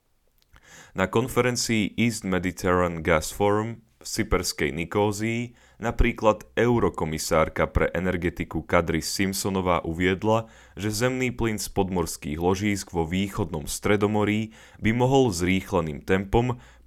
Na konferencii East Mediterranean Gas Forum v Cyperskej Nikózii napríklad eurokomisárka pre energetiku Kadri Simpsonová uviedla, že zemný plyn z podmorských ložísk vo východnom stredomorí by mohol s tempom